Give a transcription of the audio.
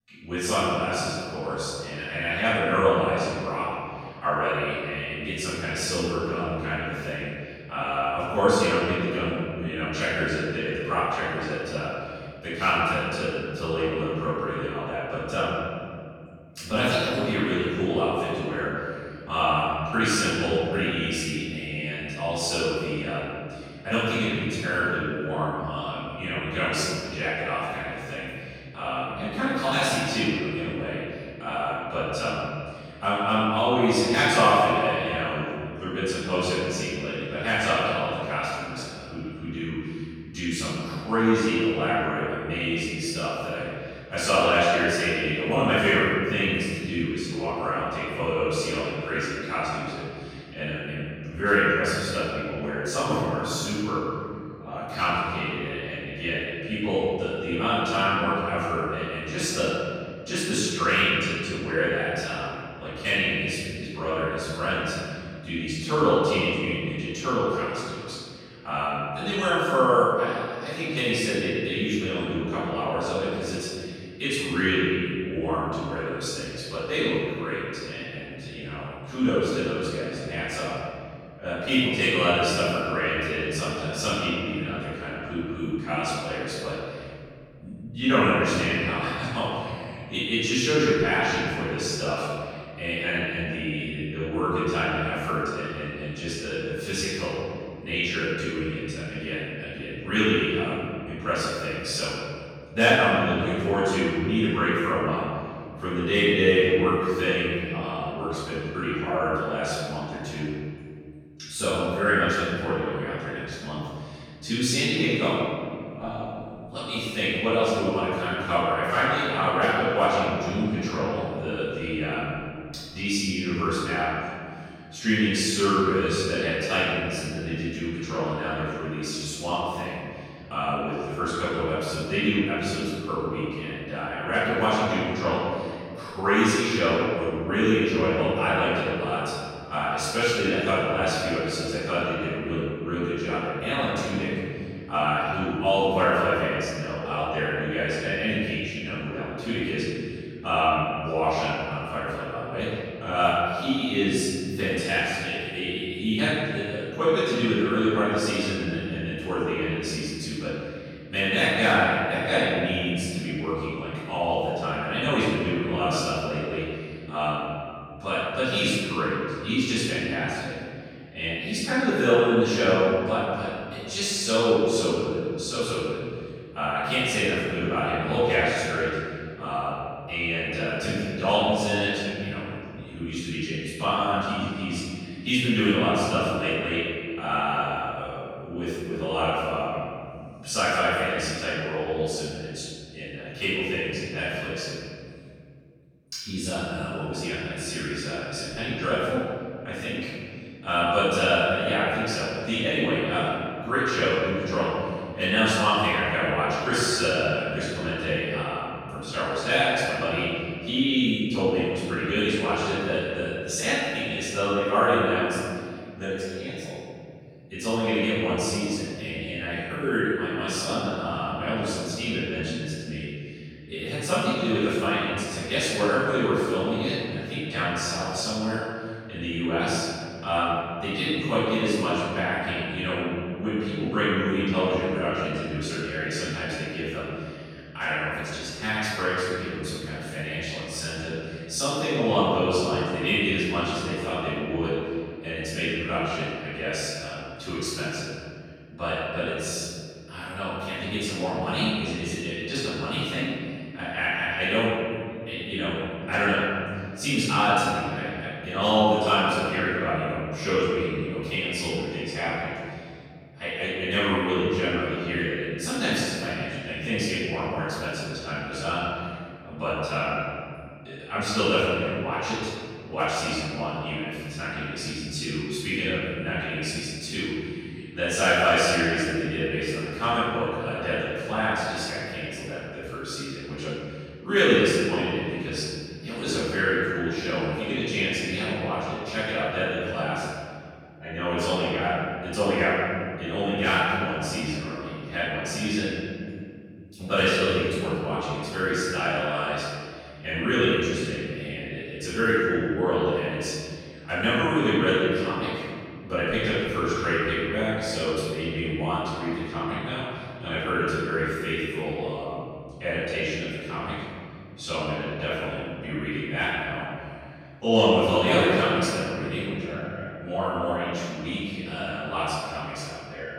with sunglasses of course and and I have a neuralizer prop already and, and get some kind of silver gun kind of a thing uh of course you know get the gun you know checkers at the the prop checkers at uh the content to, to to label it appropriately and all that but um but I thought that would be a really cool outfit to wear uh pretty simple pretty easy and also the um I don't think it'd be terribly warm. Um, you know, you can always slip the jacket off, kind of a thing. Um, and kind of classy, too, in a, in a way. Uh, but. Um I'm I'm always hats off uh, you know there have been some posts I've been seeing lately but hats off to all the costumers who who do do some crazy elaborate amazing stuff that I I saw last year at San Diego One of my favorite things to do is to walk around take photos, see all the crazy costumes and, and, and very impressive stuff people wear and some of them are super uh, complicated and and again people the the amount of time work effort and, and just the, just the strain to, to wear that, um, like Kenny and his his brother and his friends, do these turtle Teenage Mutant Ninja Turtle costumes. Um, and they wear them for. I, I think Kenny said they, they usually only do a couple hours of it because it's it's really warm to wear those things. But they look great, and, and you know, kudos to those guys and hats off. Uh, people take a lot of this stuff for granted, and sometimes some people even out there kind of poo poo cosplayers, but you don't understand how, how. It, it just shows your passion for this stuff and, and, and the the work and time and effort and, and, and just the, the physical nature of doing it again again really um, impressive things so that i'm really looking forward to need a break from uh, from the day-to-day the work thing uh, work's been pretty hard the last month or two so i'm very much looking forward to going out there next month to san diego um, let me think. What else do we want to kind of cover? I finally uh, wrapped up watching Doom Patrol, the the um, DC Universe app streaming service that had Titans, and then they did Doom Patrol, and now they've released Swamp Thing uh, with the first couple of episodes. They do episodes per week, and uh, I wrapped up watching Doom Patrol. Crazy show, a really enjoyable. I liked it a lot, uh, especially I thought the last few episodes. I thought they did a real, real good job, and Alan Tudyk. Uh, who all the Firefly fans know out there, and you guys, any geek should know who Alan Tudyk is. Um, Wash on, on Firefly, by the way, uh, he is fantastic. He had quite a bit to do in the early part of the season, and then and then towards the end of the season too. But man, that guy, that guy needs to be working like all the time. And I know he's been doing a lot of stuff lately, um, but but he's great. He's just fantastic. And he's kind of the villain in the show, but but it's just so so good, so so good. Uh, I can't say enough good about him. The whole cast is great, uh, and uh, Timothy Dalton's in it. Who, you know, who used to be James Bond. He's he's he's been doing a lot of stuff lately uh, with with a lot of um, sci-fi, fantasy type roles, and and in uh, cable things and Netflix. And he's on uh, what was he on that series? Uh, is it Penny Dreadful? I think. Uh, but uh, yeah, I think so. The anyway, uh, great show, Doom Patrol, and now Swamp Thing. I've got to watch Chris uh, Chris Clemente um, from Star Wars: Dax, my buddy. He told me it was pretty good. He's watched it. The the, the sad thing is, though, they've already announced that it's canceled. It's only going to get one season. A- and I heard my my son, uh, my older son Steven mentioned this to me. It had something to do with the finances. I guess wherever they were filming it, I think down south somewhere in the U.S. Um, they didn't quite get as much backing you know when people bring movie and television productions into a certain area sometimes they give them i don't know if it's just tax breaks or give them some kind of financial incentive something along those lines they didn't get as much as they thought they would and it's made the production i guess um, too expensive but but it's I don't know can't they get some more money is is it just a money thing I, I, I don't you know I don't know Seems odd to me. I, I in all the times of hearing about you know shows being you know canceled or things happening, I, I I never really generally hear that. It sometimes it's a financial thing. Things get more and more expensive as time goes on. But um, I'm still definitely going to watch it. Watch season one, even if it's not getting a season two. Speaking of not getting a season two, that sci-fi series that they did based on the comic book uh, Deadly Class just got canceled after the first season, which I'm really disappointed in because it was a very cool show and if you get a chance if you haven't watched it check it out deadly class i know it's only got it's only got it only got to one season or only had one season but i still think it's worth watching it's very stylized and really interesting and it's a very cool world and it's i've never really read the comic but i picked up the first trade paperback so it's made me want to read the comic now and i've heard it's a very faithful um, adaptation of the comic so, I'm going to definitely be reading that now, along with all the other comics that I'm reading, which are more and more each week. Uh, lots of comics out there. Uh,